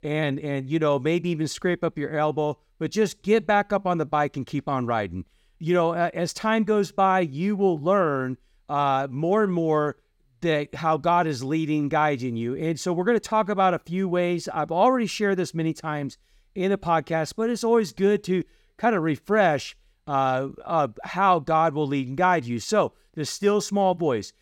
and and you know maybe even scrape up your elbow. But just get back up on the bike and keep on riding. You know, as time goes by, you will learn uh, more and more that how God is leading, guiding you. And so, we're going to talk about a few ways. I've already shared this many times in the podcast, but it's always good to kind of refresh uh, uh, how God will lead and guide you. So, the still small voice.